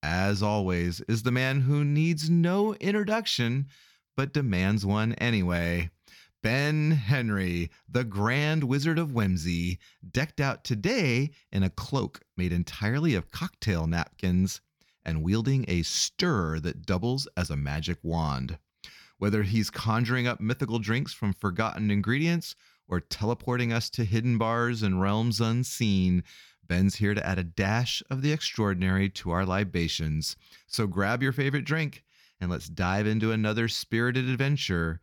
as always, is the man who needs no introduction, but demands one anyway. Ben Henry, the Grand Wizard of Whimsy, decked out today in a cloak made entirely of cocktail napkins and wielding a stirrer that doubles as a magic wand. Whether he's conjuring up mythical drinks from forgotten ingredients or teleporting us to hidden bars and realms unseen, Ben's here to add a dash of the extraordinary to our libations. So grab your favorite drink and let's dive into another spirited adventure